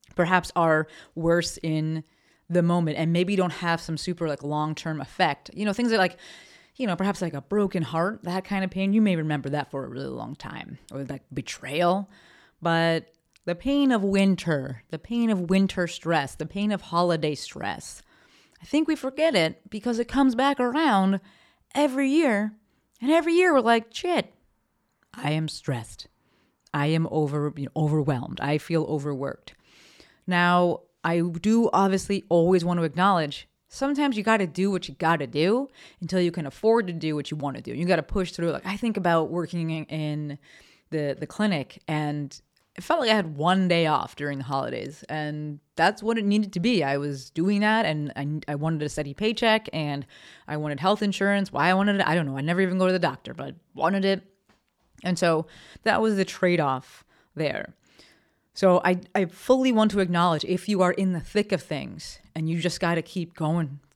perhaps are worse in. The moment and maybe don't have some super like long-term effect. You know, things are like, you know, perhaps like a broken heart, that kind of pain. You may remember that for a really long time. Or like betrayal. But the pain of winter, the pain of winter stress, the pain of holiday stress. I think we forget it because it comes back around every year. And every year we're like, shit. I am stressed. I am over you know, overwhelmed. I feel overworked. Now I do obviously always want to acknowledge. Sometimes you got to do what you got to do until you can afford to do what you want to do. You got to push through. Like I think about working in the the clinic, and it felt like I had one day off during the holidays, and that's what it needed to be. I was doing that, and I, I wanted a steady paycheck, and I wanted health insurance. Why I wanted it, I don't know. I never even go to the doctor, but wanted it, and so that was the trade off there. So, I, I fully want to acknowledge if you are in the thick of things and you just gotta keep going,